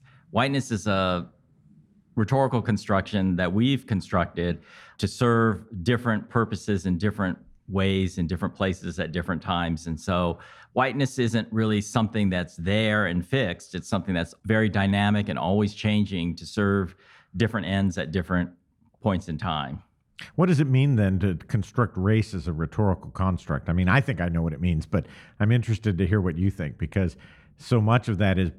Whiteness is a rhetorical construction that we've constructed to serve different purposes in different Ways in different places at different times. And so whiteness isn't really something that's there and fixed. It's something that's very dynamic and always changing to serve different ends at different points in time. What does it mean then to construct race as a rhetorical construct? I mean, I think I know what it means, but I'm interested to hear what you think because so much of that is